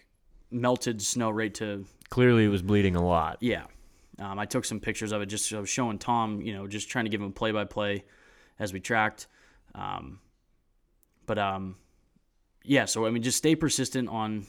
melted snow right to clearly it was bleeding a lot. Yeah. Um, I took some pictures of it just I was showing Tom, you know, just trying to give him play by play as we tracked. Um, but, um, yeah, so, I mean, just stay persistent on